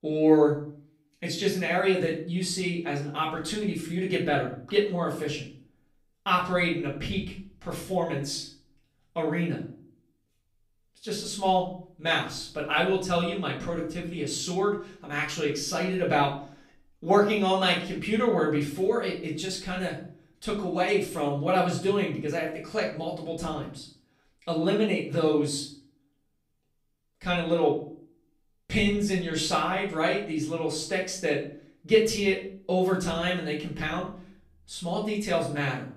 or it's just an area that you see as an opportunity for you to get better get more efficient operate in a peak performance arena it's just a small mouse but i will tell you my productivity has soared i'm actually excited about Working on my computer, where before it, it just kind of took away from what I was doing because I have to click multiple times. Eliminate those kind of little pins in your side, right? These little sticks that get to you over time and they compound. Small details matter.